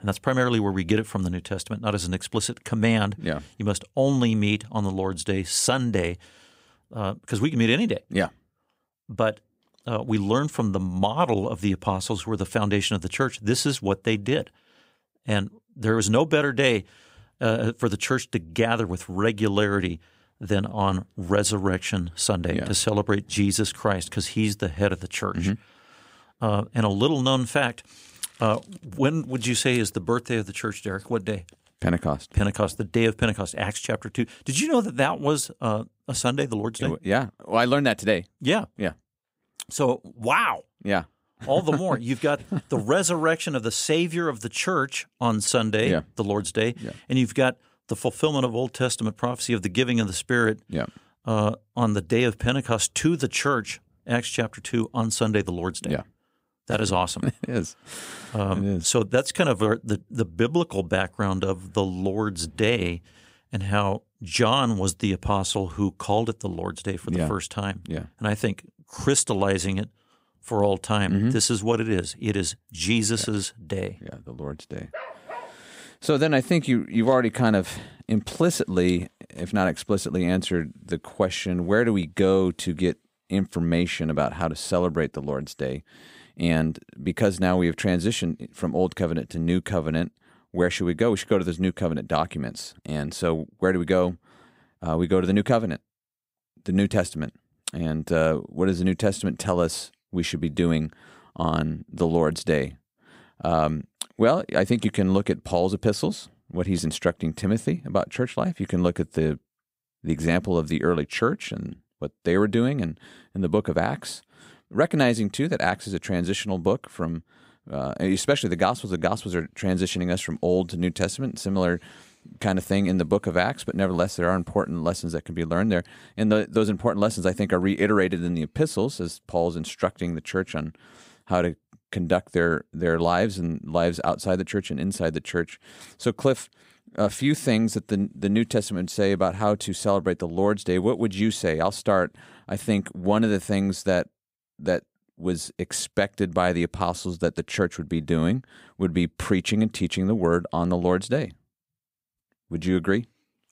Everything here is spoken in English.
and that's primarily where we get it from the new testament not as an explicit command yeah. you must only meet on the lord's day sunday because uh, we can meet any day yeah but uh, we learn from the model of the apostles who were the foundation of the church. This is what they did. And there is no better day uh, for the church to gather with regularity than on Resurrection Sunday yeah. to celebrate Jesus Christ because he's the head of the church. Mm-hmm. Uh, and a little known fact uh, when would you say is the birthday of the church, Derek? What day? Pentecost. Pentecost, the day of Pentecost, Acts chapter 2. Did you know that that was uh, a Sunday, the Lord's Day? Yeah. Well, I learned that today. Yeah. Yeah. So wow, yeah, all the more you've got the resurrection of the Savior of the Church on Sunday, yeah. the Lord's Day, yeah. and you've got the fulfillment of Old Testament prophecy of the giving of the Spirit yeah. uh, on the Day of Pentecost to the Church, Acts chapter two, on Sunday, the Lord's Day. Yeah. That is awesome. It is. Um, it is. So that's kind of our, the the biblical background of the Lord's Day. And how John was the apostle who called it the Lord's Day for the yeah. first time. Yeah. And I think crystallizing it for all time, mm-hmm. this is what it is. It is Jesus' yes. day. Yeah, the Lord's day. So then I think you, you've already kind of implicitly, if not explicitly, answered the question where do we go to get information about how to celebrate the Lord's Day? And because now we have transitioned from Old Covenant to New Covenant. Where should we go? We should go to those new covenant documents. And so, where do we go? Uh, we go to the new covenant, the New Testament. And uh, what does the New Testament tell us we should be doing on the Lord's Day? Um, well, I think you can look at Paul's epistles, what he's instructing Timothy about church life. You can look at the the example of the early church and what they were doing, and in the Book of Acts, recognizing too that Acts is a transitional book from. Uh, especially the Gospels. The Gospels are transitioning us from Old to New Testament, similar kind of thing in the book of Acts, but nevertheless, there are important lessons that can be learned there. And the, those important lessons, I think, are reiterated in the epistles as Paul's instructing the church on how to conduct their, their lives and lives outside the church and inside the church. So, Cliff, a few things that the the New Testament would say about how to celebrate the Lord's Day. What would you say? I'll start, I think, one of the things that, that, was expected by the apostles that the church would be doing would be preaching and teaching the word on the Lord's day. Would you agree?